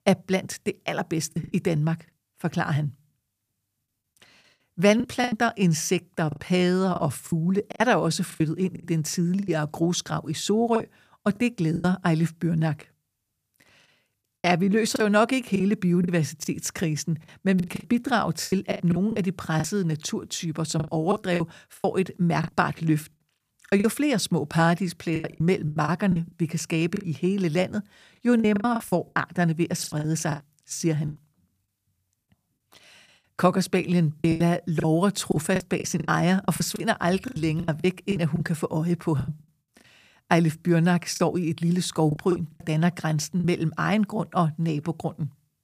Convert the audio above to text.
er blandt det allerbedste i Danmark, forklarer han. Vandplanter, insekter, padder og fugle er der også flyttet ind i den tidligere grusgrav i Sorø, og det glæder Eilif Byrnak. Ja, vi løser jo nok ikke hele biodiversitetskrisen, men vi kan bidrage til, at nogle af de pressede naturtyper som overdrev får et mærkbart løft. Og jo flere små paradispletter imellem markerne, vi kan skabe i hele landet, jo nemmere får arterne ved at sprede sig, siger han. Kokkerspanien Bella lover trofast bag sin ejer og forsvinder aldrig længere væk, end at hun kan få øje på ham. Eilif Bjørnak står i et lille skovbryn, der danner grænsen mellem egen grund og nabogrunden.